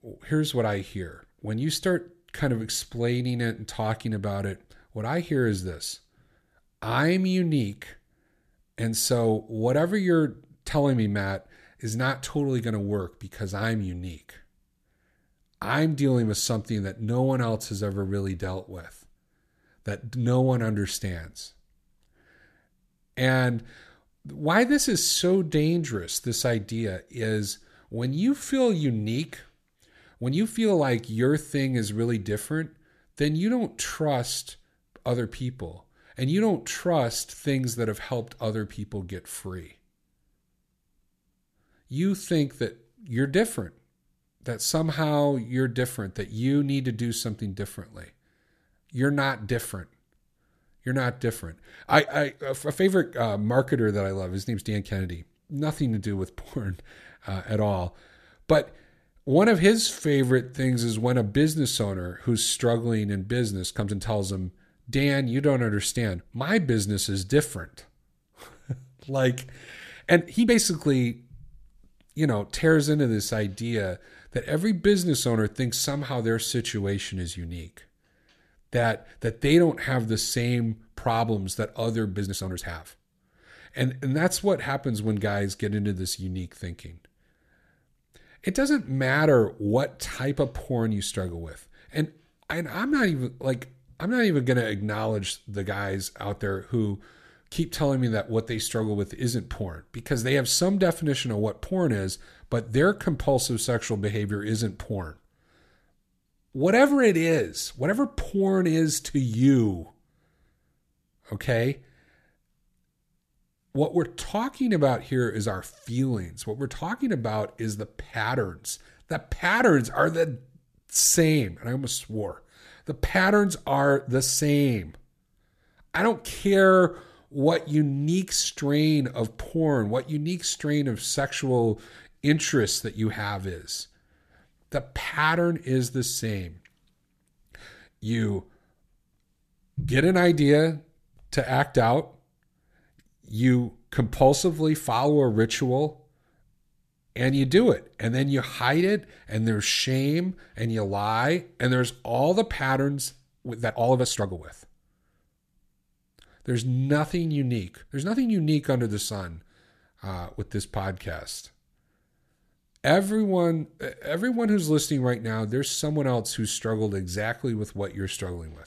here's what i hear when you start kind of explaining it and talking about it what i hear is this i'm unique and so whatever you're telling me matt is not totally going to work because i'm unique I'm dealing with something that no one else has ever really dealt with, that no one understands. And why this is so dangerous, this idea, is when you feel unique, when you feel like your thing is really different, then you don't trust other people and you don't trust things that have helped other people get free. You think that you're different. That somehow you're different. That you need to do something differently. You're not different. You're not different. I, I, a favorite marketer that I love. His name's Dan Kennedy. Nothing to do with porn uh, at all. But one of his favorite things is when a business owner who's struggling in business comes and tells him, "Dan, you don't understand. My business is different." like, and he basically you know tears into this idea that every business owner thinks somehow their situation is unique that that they don't have the same problems that other business owners have and and that's what happens when guys get into this unique thinking it doesn't matter what type of porn you struggle with and and I'm not even like I'm not even going to acknowledge the guys out there who Keep telling me that what they struggle with isn't porn because they have some definition of what porn is, but their compulsive sexual behavior isn't porn. Whatever it is, whatever porn is to you, okay, what we're talking about here is our feelings. What we're talking about is the patterns. The patterns are the same. And I almost swore. The patterns are the same. I don't care what unique strain of porn what unique strain of sexual interest that you have is the pattern is the same you get an idea to act out you compulsively follow a ritual and you do it and then you hide it and there's shame and you lie and there's all the patterns that all of us struggle with there's nothing unique. There's nothing unique under the sun uh, with this podcast. Everyone, everyone who's listening right now, there's someone else who struggled exactly with what you're struggling